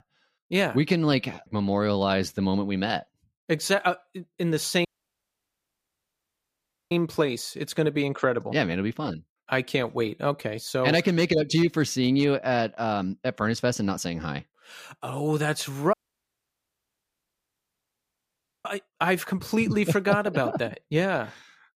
Yeah. We can like memorialize the moment we met. Exactly in the same place. It's going to be incredible. Yeah, man, it'll be fun. I can't wait. Okay, so and I can make it up to you for seeing you at um at Furnace Fest and not saying hi. Oh, that's right. I've completely forgot about that. Yeah,